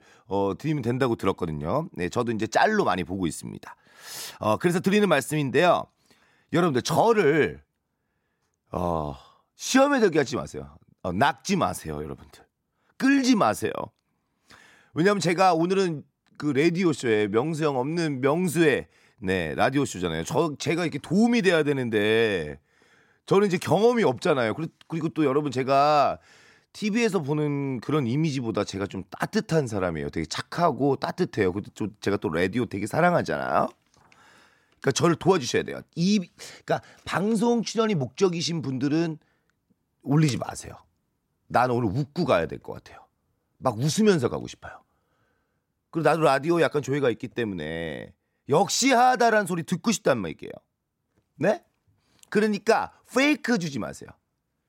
어, 드리면 된다고 들었거든요. 네, 저도 이제 짤로 많이 보고 있습니다. 어, 그래서 드리는 말씀인데요, 여러분들 저를 어, 시험에 들기 하지 마세요. 어, 낚지 마세요, 여러분들. 끌지 마세요. 왜냐면 제가 오늘은 그 라디오쇼에 명수형 없는 명수의, 네, 라디오쇼잖아요. 저, 제가 이렇게 도움이 돼야 되는데, 저는 이제 경험이 없잖아요. 그리고 또 여러분 제가 TV에서 보는 그런 이미지보다 제가 좀 따뜻한 사람이에요. 되게 착하고 따뜻해요. 그리고 제가 또 라디오 되게 사랑하잖아요. 그니까 러 저를 도와주셔야 돼요. 이, 그니까 방송 출연이 목적이신 분들은 올리지 마세요. 나는 오늘 웃고 가야 될것 같아요. 막 웃으면서 가고 싶어요. 그리고 나도 라디오 약간 조회가 있기 때문에 역시 하다라는 소리 듣고 싶단 말이에요. 네? 그러니까 페이크 주지 마세요.